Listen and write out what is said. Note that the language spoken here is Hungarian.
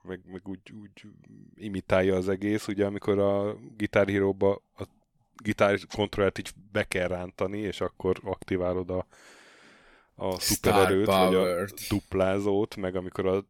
meg, meg úgy, úgy, imitálja az egész, ugye, amikor a gitárhíróba a gitárkontrollert így be kell rántani, és akkor aktiválod a a Star szupererőt, powered. vagy a duplázót, meg amikor a